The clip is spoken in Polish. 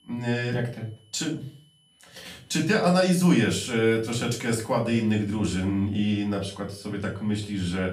Yy, Jak ty. Czy, czy ty analizujesz yy, troszeczkę składy innych drużyn i na przykład sobie tak myślisz, że